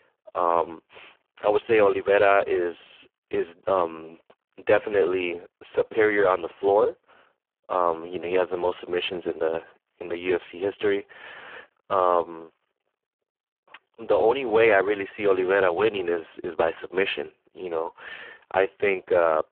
I would say Oliveira is is um, definitely superior on the floor. Um, you know he has the most submissions in the in the UFC history. Um, the only way I really see Oliveira winning is is by submission. You know, I think uh,